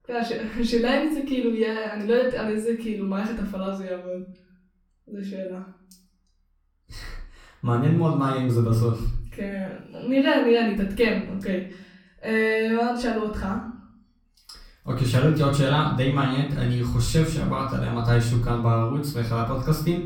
כן, השאלה ש... אם זה כאילו יהיה, אני לא יודעת על איזה כאילו מערכת הפעלה זה יעבוד. זו שאלה. מעניין מאוד מה יהיה עם זה בסוף. כן, נראה נראה נתעדכן אוקיי. מה עוד שאלו אותך? אוקיי, okay, שאלו אותי עוד שאלה די מעניינת, אני חושב שעברת עליה מתישהו כאן בערוץ, בהחלט הפודקאסטים,